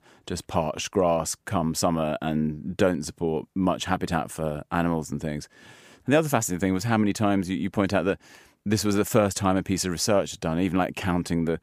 just parched grass come summer and don't support much habitat for animals and things. And the other fascinating thing was how many times you, you point out that this was the first time a piece of research had done, even like counting the